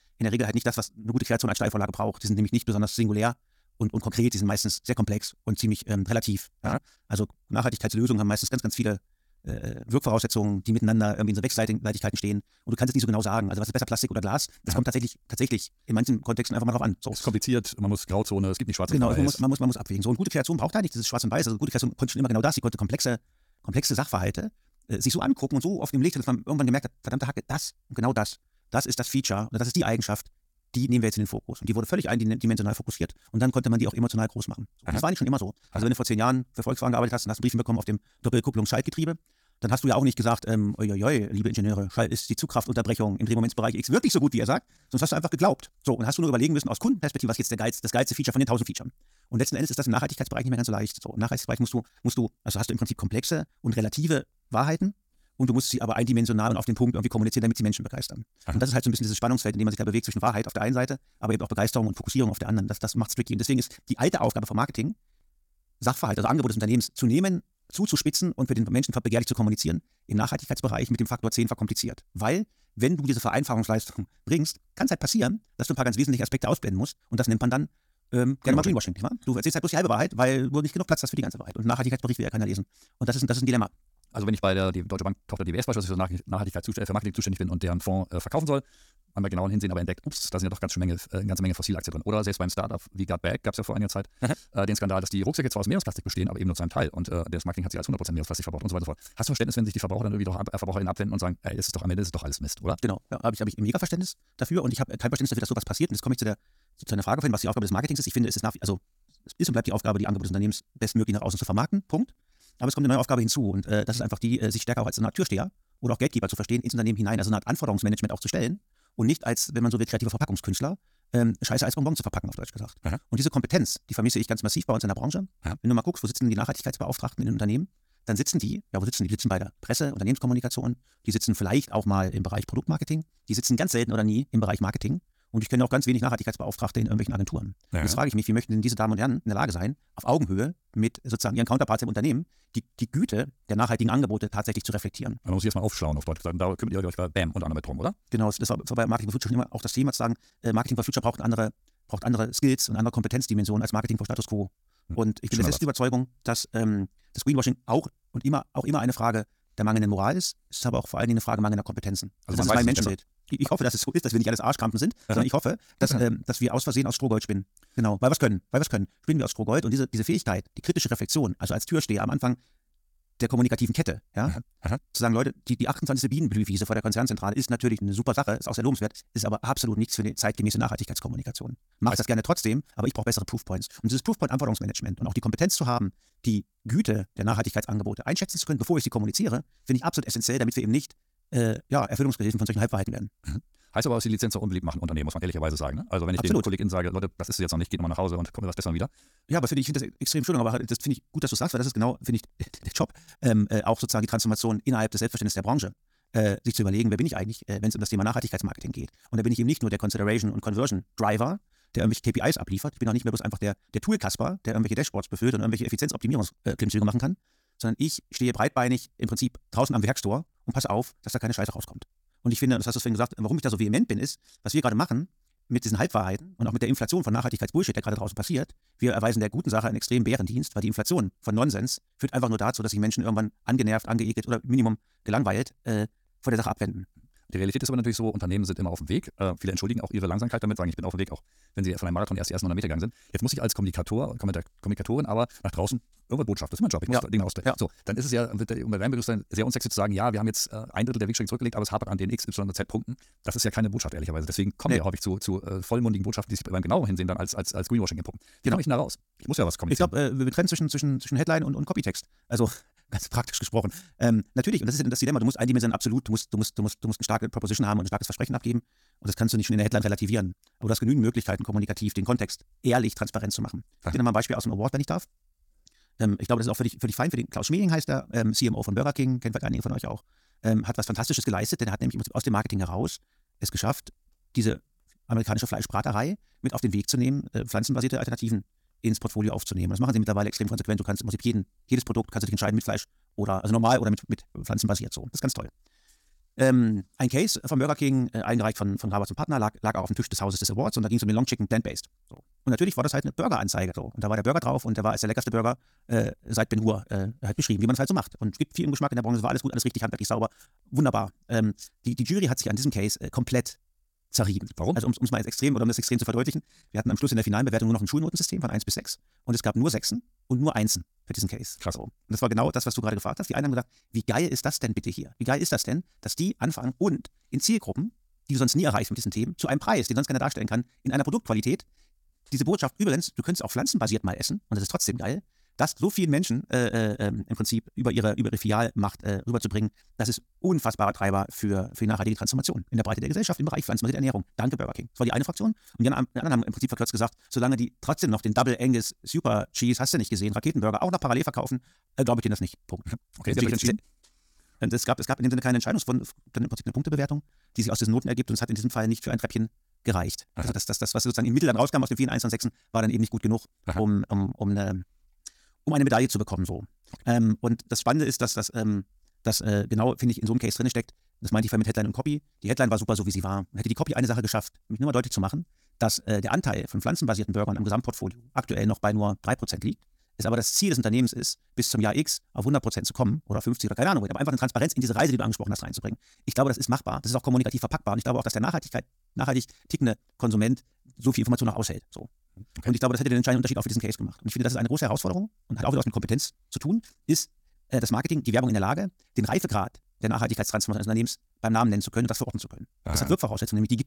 in der Regel halt nicht das, was eine gute Kreation als Steilvorlage braucht. Die sind nämlich nicht besonders singulär und, und konkret. Sie sind meistens sehr komplex und ziemlich ähm, relativ. Ja? Also Nachhaltigkeitslösungen haben meistens ganz, ganz viele äh, Wirkvoraussetzungen, die miteinander irgendwie in so Wechselseitigkeiten stehen. Und du kannst es nicht so genau sagen. Also, was ist besser Plastik oder Glas? Das kommt tatsächlich tatsächlich in manchen Kontexten einfach mal drauf an. so es ist kompliziert, man muss Grauzone, es gibt nicht schwarz und genau. weiß. Genau, also man, muss, man, muss, man muss abwägen. So. Und gute Kreation braucht halt nicht dieses Schwarz und Weiß. Also gute Kreation konnte schon immer genau das, sie konnte komplexe, komplexe Sachverhalte äh, sich so angucken und so oft im Licht, hat, dass man irgendwann gemerkt hat, verdammte Hacke, das und genau das, das ist das Feature oder das ist die Eigenschaft. Die nehmen wir jetzt in den Fokus und die wurde völlig eindimensional fokussiert und dann konnte man die auch emotional groß machen. Aha. Das war eigentlich schon immer so. Aha. Also wenn du vor zehn Jahren für Volkswagen gearbeitet hast und hast einen Brief bekommen auf dem Doppelkupplungsschaltgetriebe, dann hast du ja auch nicht gesagt, ähm, oi, oi, oi, liebe Ingenieure, Schalt ist die Zugkraftunterbrechung im Drehmomentsbereich X wirklich so gut, wie er sagt, sonst hast du einfach geglaubt. So und hast du nur überlegen müssen aus Kundenperspektive was ist jetzt der Geiz das geilste Feature von den tausend Features und letzten Endes ist das im Nachhaltigkeitsbereich nicht mehr ganz so leicht so im Nachhaltigkeitsbereich musst du musst du also hast du im Prinzip komplexe und relative Wahrheiten und du musst sie aber eindimensional und auf den Punkt irgendwie kommunizieren damit sie Menschen begeistern Aha. und das ist halt so ein bisschen dieses Spannungsfeld in dem man sich da bewegt zwischen Wahrheit auf der einen Seite aber eben auch Begeisterung und Fokussierung auf der anderen, das, das macht es tricky. Und deswegen ist die alte Aufgabe vom Marketing, Sachverhalt, also Angebot des Unternehmens zu nehmen, zuzuspitzen und für den Menschen begehrlich zu kommunizieren, im Nachhaltigkeitsbereich mit dem Faktor 10 verkompliziert. Weil, wenn du diese Vereinfachungsleistung bringst, kann es halt passieren, dass du ein paar ganz wesentliche Aspekte ausblenden musst und das nennt man dann. Ähm, gerne Greenwashing. mal Greenwashing, nicht wahr? Du erzählst halt bloß die halbe Wahrheit, weil du nicht genug Platz hast für die ganze Wahrheit. Und einen Nachhaltigkeitsbericht will ja keiner lesen. Und das ist ein, das ist ein Dilemma. Also, wenn ich bei der die Deutsche Bank Tochter DWS beispielsweise für Nachhaltigkeit, für Marketing zuständig bin und deren Fonds äh, verkaufen soll, haben wir genauer hinsehen, aber entdeckt, ups, da sind ja doch ganz schön Menge, äh, eine ganze Menge Fossilaktien drin. Oder selbst beim Startup wie Gutbag gab es ja vor einiger Zeit den Skandal, dass die Rucksäcke zwar aus Meeresplastik bestehen, aber eben nur zu einem Teil und äh, das Marketing hat sie als 100% Meeresplastik verbraucht und so weiter und so fort. Hast du Verständnis, wenn sich die Verbraucher dann irgendwie doch ab, äh, VerbraucherInnen abwenden und sagen, ey, ist es ist doch am Ende ist es doch alles Mist, oder? Genau, ja, habe ich, habe ich ein Mega-Verständnis dafür und ich habe kein Verständnis dafür, dass sowas passiert und jetzt komme ich zu der zu, zu einer Frage vorhin, was die Aufgabe des Marketings ist. Ich finde, es ist nach also es ist und bleibt die Aufgabe, die Angebote des Unternehmens bestmöglich nach außen zu vermarkten. Punkt. Aber es kommt eine neue Aufgabe hinzu und äh, das ist einfach die, äh, sich stärker auch als eine Art Türsteher oder auch Gatekeeper zu verstehen, ins Unternehmen hinein, also eine Art Anforderungsmanagement auch zu stellen und nicht als, wenn man so will, kreativer Verpackungskünstler, ähm, Scheiße als Bonbon zu verpacken, auf Deutsch gesagt. Aha. Und diese Kompetenz, die vermisse ich ganz massiv bei uns in der Branche. Aha. Wenn du mal guckst, wo sitzen denn die Nachhaltigkeitsbeauftragten in den Unternehmen, dann sitzen die, ja, wo sitzen die? Die sitzen bei der … Presse, Unternehmenskommunikation, die sitzen vielleicht auch mal im Bereich Produktmarketing, die sitzen ganz selten oder nie im Bereich Marketing und ich kenne auch ganz wenig Nachhaltigkeitsbeauftragte in irgendwelchen Agenturen. Ja. Jetzt frage ich mich, wie möchten denn diese Damen und Herren in der Lage sein, auf Augenhöhe mit sozusagen ihren Counterparts im Unternehmen die, die Güte, der nachhaltigen Angebote tatsächlich zu reflektieren. Also man muss sich erstmal aufschlauen, auf Deutsch gesagt. Und da kümmert ihr euch bei BAM und anderem drum, oder? Genau. Das war, das war bei Marketing for Future schon immer auch das Thema zu sagen: äh, Marketing for Future braucht andere, braucht andere Skills und andere Kompetenzdimensionen als Marketing for Status quo. Hm. Und ich bin Schlimmer der festen Überzeugung, dass ähm, das Greenwashing auch und immer auch immer eine Frage der mangelnden Moral ist. Es ist aber auch vor allen Dingen eine Frage mangelnder Kompetenzen. Also, also man weiß ist mein es Menschen- nicht ich, ich hoffe, dass es so ist, dass wir nicht alles Arschkrampen sind, Aha. sondern ich hoffe, dass ähm, dass wir aus Versehen aus Strohgold spinnen. Genau. Weil was können? Weil was können? spinnen wir aus Strohgold und diese diese Fähigkeit, die kritische Reflexion, also als Türsteher am Anfang der kommunikativen Kette, ja? Aha zu sagen Leute, die die 28 Bienenblühwiese vor der Konzernzentrale ist natürlich eine super Sache, ist auch sehr lobenswert, ist aber absolut nichts für eine zeitgemäße Nachhaltigkeitskommunikation. Macht das gerne trotzdem, aber ich brauche bessere Proofpoints und dieses Proofpoint-Anforderungsmanagement und auch die Kompetenz zu haben, die Güte der Nachhaltigkeitsangebote einschätzen zu können, bevor ich sie kommuniziere, finde ich absolut essentiell, damit wir eben nicht äh, ja, Erfüllungsgehilfen von solchen Halbwahrheiten werden. Mhm. Heißt aber, dass die Lizenz so unbeliebt machen, Unternehmen, muss man ehrlicherweise sagen. Ne? Also wenn ich Absolut. den KollegInnen sage, Leute, das ist es jetzt noch nicht, geht nochmal nach Hause und kommt mir was besser wieder. Ja, aber die, ich finde das extrem schön, aber das finde ich gut, dass du sagst, weil das ist genau, finde ich, der, der Job. Ähm, äh, auch sozusagen die Transformation innerhalb des Selbstverständnisses der Branche. Äh, sich zu überlegen, wer bin ich eigentlich, äh, wenn es um das Thema Nachhaltigkeitsmarketing geht? Und da bin ich eben nicht nur der Consideration und Conversion Driver, der irgendwelche KPIs abliefert. Ich bin auch nicht mehr bloß einfach der der Toolkasper, der irgendwelche Dashboards befüllt und irgendwelche Effizienzoptimierungsklimmzüge machen kann, sondern ich stehe breitbeinig im Prinzip draußen am Werkstor und passe auf, dass da keine Scheiße rauskommt. Und ich finde, und das hast du es vorhin gesagt, warum ich da so vehement bin, ist, was wir gerade machen mit diesen Halbwahrheiten und auch mit der Inflation von Nachhaltigkeitsbullshit, der gerade draußen passiert, wir erweisen der guten Sache einen extremen Bärendienst, weil die Inflation von Nonsens führt einfach nur dazu, dass sich Menschen irgendwann angenervt, angeekelt oder minimum gelangweilt äh, vor der Sache abwenden. Die Realität ist aber natürlich so, Unternehmen sind immer auf dem Weg. Äh, viele entschuldigen auch ihre Langsamkeit damit, sagen, ich bin auf dem Weg, auch wenn sie von einem Marathon erst die ersten 100 Meter gegangen sind. Jetzt muss ich als Kommunikator, Kommunikatorin aber nach draußen irgendwo Botschaft. Das ist mein Job. Ich muss ja. Dinge rausste-. ja. So, Dann ist es ja, um bei deinem sehr unsexy zu sagen, ja, wir haben jetzt äh, ein Drittel der Wegstrecke zurückgelegt, aber es hapert an den X, Y und Z-Punkten. Das ist ja keine Botschaft, ehrlicherweise. Deswegen kommen nee. wir ja häufig zu, zu äh, vollmundigen Botschaften, die sich beim genauer Hinsehen dann als, als, als greenwashing empuppen. puppen genau. komme ich da raus. Ich muss ja was kommunizieren. Ich glaube, äh, wir, wir trennen zwischen, zwischen, zwischen Headline und, und Copytext. Also ganz praktisch gesprochen. Ähm, natürlich, und das ist ja das Dilemma, du musst eindimensional, absolut, du musst, du musst, du musst, du musst eine starke Proposition haben und ein starkes Versprechen abgeben. Und das kannst du nicht schon in der Headline relativieren. Aber du hast genügend Möglichkeiten, kommunikativ den Kontext ehrlich, transparent zu machen. Ich dir noch mal ein Beispiel aus dem Award, wenn ich darf. Ähm, ich glaube, das ist auch völlig, fein für den Klaus Schmehing, heißt er, ähm, CMO von Burger King, kennt vielleicht einige von euch auch, ähm, hat was Fantastisches geleistet, denn er hat nämlich im aus dem Marketing heraus es geschafft, diese amerikanische Fleischbraterei mit auf den Weg zu nehmen, äh, pflanzenbasierte Alternativen ins Portfolio aufzunehmen. Und das machen sie mittlerweile extrem konsequent. Du kannst im Prinzip jeden, jedes Produkt kannst du dich entscheiden, mit Fleisch oder, also normal oder mit, mit Pflanzenbasiert. So. Das ist ganz toll. Ähm, ein Case vom Burger King, äh, eingereicht von, von Rabatz und Partner, lag, lag auch auf dem Tisch des Hauses des Awards und da ging es um den Long Chicken, Plant-Based. So. Und natürlich war das halt eine Burger-Anzeige. So. Und da war der Burger drauf und der war als der leckerste Burger. Äh, seit Ben Hur äh, halt beschrieben, wie man das halt so macht. Und es gibt viel im Geschmack in der Bronze, es war alles gut, alles richtig, handwerklich, sauber. Wunderbar. Ähm, die, die Jury hat sich an diesem Case äh, komplett zerrieben. Warum? Also um es mal ins Extrem oder um das extrem zu verdeutlichen. Wir hatten am Schluss in der finalen Bewertung nur noch ein Schulnotensystem von 1 bis 6. Und es gab nur Sechsen und nur Einsen für diesen Case. Krass. Und das war genau das, was du gerade gefragt hast. Die einen haben gedacht, wie geil ist das denn bitte hier? Wie geil ist das denn, dass die anfangen und in Zielgruppen, die du sonst nie erreichst mit diesen Themen, zu einem Preis, den sonst keiner darstellen kann, in einer Produktqualität? Diese Botschaft übrigens, du könntest auch pflanzenbasiert mal essen, und das ist trotzdem geil, dass so vielen Menschen äh, äh, im Prinzip über ihre, über ihre Filialmacht äh, rüberzubringen, dass es unfassbarer Treiber für, für die nachhaltige Transformation in der Breite der Gesellschaft, im Bereich man Ernährung. Danke Burger King. Das war die eine Fraktion und die anderen haben im Prinzip verkürzt gesagt, solange die trotzdem noch den Double Angus Super Cheese, hast du nicht gesehen, Raketenburger auch noch parallel verkaufen, äh, glaube ich denen das nicht. Punkt. Okay, Es se- gab, gab in dem Sinne keine von dann im Prinzip eine Punktebewertung. Die sich aus diesen Noten ergibt, und es hat in diesem Fall nicht für ein Treppchen gereicht. Aha. Also, das, das, das, was sozusagen im Mittel dann rauskam aus den vielen, eins und sechsen, war dann eben nicht gut genug, Aha. um um, um, eine, um eine Medaille zu bekommen. so. Okay. Ähm, und das Spannende ist, dass das, ähm, das äh, genau, finde ich, in so einem Case drinne steckt, das meinte ich vorhin mit Headline und Copy. Die Headline war super so, wie sie war. Und hätte die Copy eine Sache geschafft, nämlich nur mal deutlich zu machen, dass äh, der Anteil von pflanzenbasierten Burgern am Gesamtportfolio aktuell noch bei nur 3% liegt, es aber das Ziel des Unternehmens ist, bis zum Jahr X auf 100% zu kommen oder 50% oder keine Ahnung, aber einfach eine Transparenz in diese Reise, die du angesprochen hast, reinzubringen. Ich glaube, das ist machbar, das ist auch kommunikativ verpackbar und ich glaube auch, dass der Nachhaltigkeit, nachhaltig tickende Konsument so viel Information auch aushält. So. Okay. Und ich glaube, das hätte den entscheidenden Unterschied auch für diesen Case gemacht. Und ich finde, das ist eine große Herausforderung und hat auch wieder was mit Kompetenz zu tun, ist äh, das Marketing, die Werbung in der Lage, den Reifegrad der Nachhaltigkeitstransformation eines Unternehmens beim Namen nennen zu können und das verorten zu können. Aha. Das hat Wirkvoraussetzungen, nämlich die